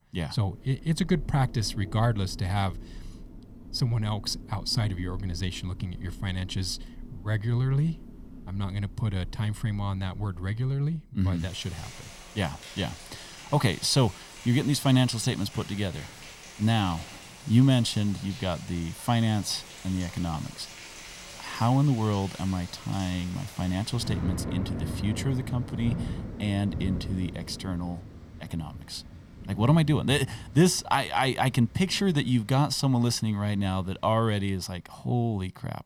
yeah. so it, it's a good practice regardless to have someone else outside of your organization looking at your finances regularly i'm not going to put a time frame on that word regularly mm-hmm. but that should happen yeah yeah okay so you're getting these financial statements put together now you mentioned you've got the finance and the economics how in the world am i tying my financial statements into the future of the company and into the external economics like what am i doing this i i, I can picture that you've got someone listening right now that already is like holy